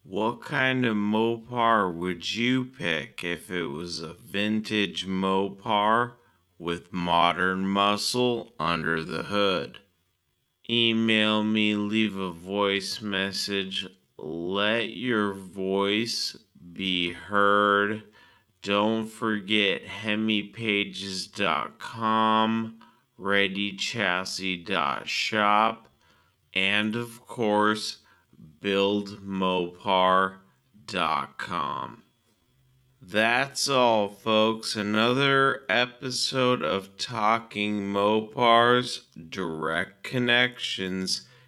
What kind of Mopar would you pick if it was a vintage Mopar with modern muscle under the hood? Email me, leave a voice message, let your voice be heard. Don't forget hemipages.com, readychassis.shop, and of course, buildmopar.com. That's all, folks. Another episode of Talking Mopars Direct Connections